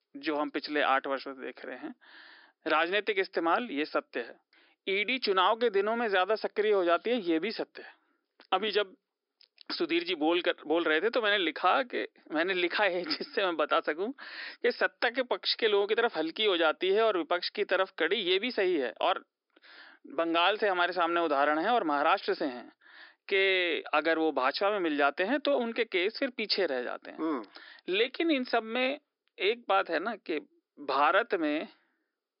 जो हम पिछले आठ वर्षों से देख रहे हैं राजनीतिक इस्तेमाल ये सत्य है ईडी चुनाव के दिनों में ज़्यादा सक्रिय हो जाती है ये भी सत्य है अभी जब सुधीर जी बोल कर बोल रहे थे तो मैंने लिखा कि मैंने लिखा है जिससे मैं बता सकूं कि सत्ता के पक्ष के लोगों की तरफ हल्की हो जाती है और विपक्ष की तरफ कड़ी ये भी सही है और बंगाल से हमारे सामने उदाहरण है और महाराष्ट्र से हैं कि अगर वो भाजपा में मिल जाते हैं तो उनके केस फिर पीछे रह जाते हैं लेकिन इन सब में एक बात है ना कि भारत में